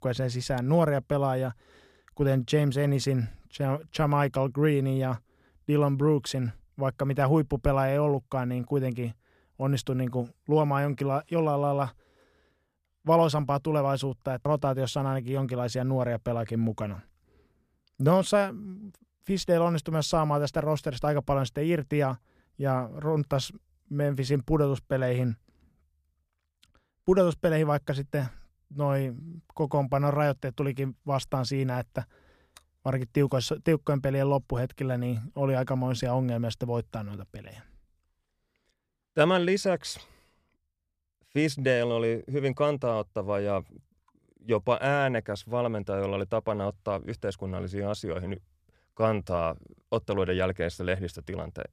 sisään nuoria pelaajia, kuten James Ennisin, Jam- Michael Greenin ja Dylan Brooksin, vaikka mitä huippupelaaja ei ollutkaan, niin kuitenkin onnistui niinku luomaan la- jollain lailla valoisampaa tulevaisuutta, että rotaatiossa on ainakin jonkinlaisia nuoria pelaakin mukana. No Fisdale onnistui myös saamaan tästä rosterista aika paljon sitten irti ja, ja runtas Memphisin pudotuspeleihin. Pudotuspeleihin vaikka sitten noi kokoonpanon rajoitteet tulikin vastaan siinä, että varsinkin tiukkojen pelien loppuhetkillä niin oli aikamoisia ongelmia sitten voittaa noita pelejä. Tämän lisäksi Fisdale oli hyvin kantaa ottava ja Jopa äänekäs valmentaja, jolla oli tapana ottaa yhteiskunnallisiin asioihin kantaa otteluiden jälkeisissä